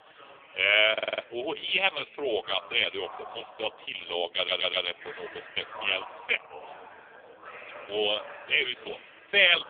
Och i hennes fråga så är det ju också. Måste jag tillaga det på något speciellt sätt? Och det är ju så. Väl